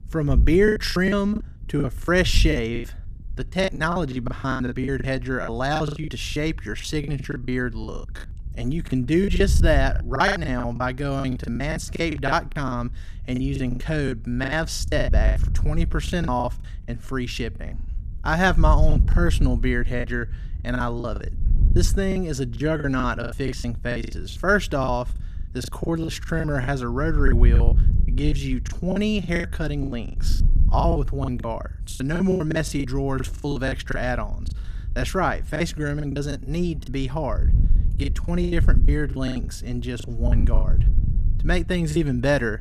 From a beard trim to a fresh shave, the technology behind the beard hedger allows you to shape your signature beard look. And you can do just that right now by going to manscaped.com and using code MAVSTEPBACK for 20% off and free shipping. I have my own personal beard hedger and I love it. This thing is a juggernaut of fixing faces. First off, this cordless trimmer has a rotary wheel that gives you 20 hair cutting lengths all with one guard. So no more messy drawers full of extra add-ons. That's right, face grooming doesn't need to be hard. Get 20 different beard lengths in just one guard. To make things even better,